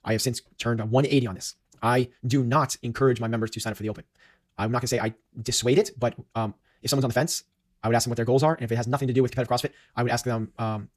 I have since turned a 180 on this I do not encourage my members to sign up for the open I'm not going to say I dissuade it but um, if someone's on the fence I would ask them what their goals are and if it has nothing to do with competitive crossFit I would ask them um,